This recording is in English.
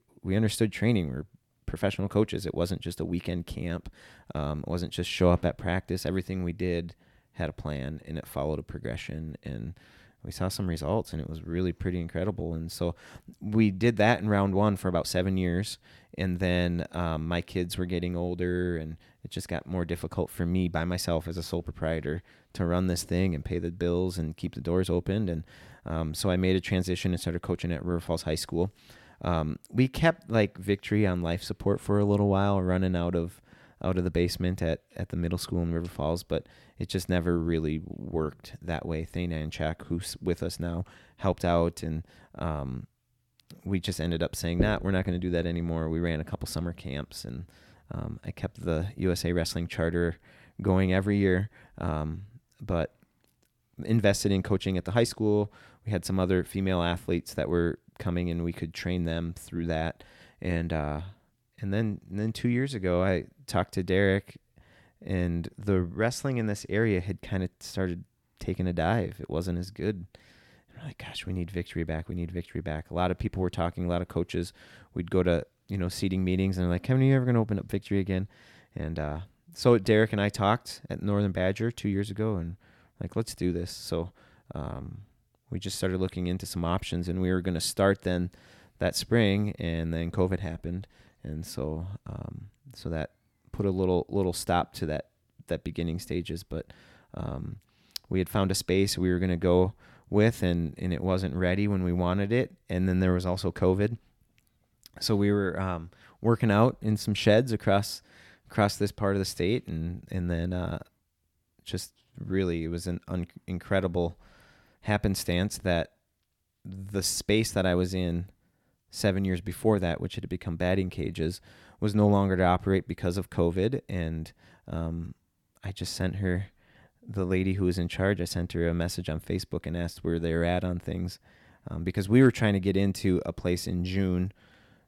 we we understood training. We're professional coaches. It wasn't just a weekend camp. Um, it wasn't just show up at practice. Everything we did had a plan, and it followed a progression and. We saw some results and it was really pretty incredible. And so we did that in round one for about seven years. And then um, my kids were getting older and it just got more difficult for me by myself as a sole proprietor to run this thing and pay the bills and keep the doors open. And um, so I made a transition and started coaching at River Falls High School. Um, we kept like victory on life support for a little while, running out of. Out of the basement at at the middle school in River Falls, but it just never really worked that way. Thane and Chuck, who's with us now, helped out, and um, we just ended up saying that nah, we're not going to do that anymore. We ran a couple summer camps, and um, I kept the USA Wrestling Charter going every year, um, but invested in coaching at the high school. We had some other female athletes that were coming, and we could train them through that. And uh, and then and then two years ago, I talked to Derek and the wrestling in this area had kind of started taking a dive. It wasn't as good. I'm like, gosh, we need victory back. We need victory back. A lot of people were talking, a lot of coaches, we'd go to, you know, seating meetings and they're like, Kevin, are you ever going to open up victory again? And, uh, so Derek and I talked at Northern Badger two years ago and like, let's do this. So, um, we just started looking into some options and we were going to start then that spring and then COVID happened. And so, um, so that, Put a little little stop to that that beginning stages, but um, we had found a space we were gonna go with, and and it wasn't ready when we wanted it, and then there was also COVID, so we were um, working out in some sheds across across this part of the state, and and then uh, just really it was an un- incredible happenstance that the space that I was in. Seven years before that, which had become batting cages, was no longer to operate because of COVID, and um, I just sent her, the lady who was in charge. I sent her a message on Facebook and asked where they were at on things, um, because we were trying to get into a place in June